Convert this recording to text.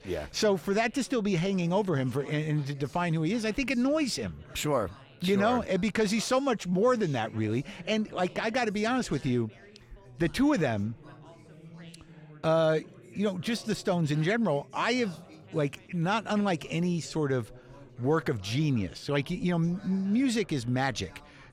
yeah. so for that to still be hanging over him for and, and to define who he is i think annoys him sure, sure. you know sure. And because he's so much more than that really and like i gotta be honest with you the two of them uh you know just the stones in general i have like not unlike any sort of Work of genius, like you know, m- music is magic.